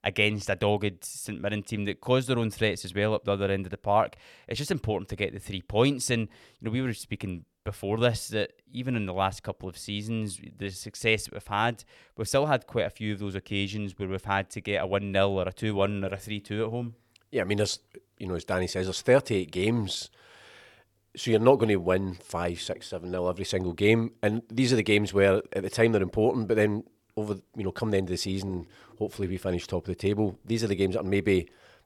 Against a dogged St Mirren team that caused their own threats as well up the other end of the park, it's just important to get the three points. And you know we were speaking before this that even in the last couple of seasons, the success that we've had, we've still had quite a few of those occasions where we've had to get a one 0 or a two one or a three two at home. Yeah, I mean as you know, as Danny says, there's thirty eight games, so you're not going to win five, six, seven nil every single game. And these are the games where at the time they're important, but then. Over you know come the end of the season, hopefully we finish top of the table. These are the games that are maybe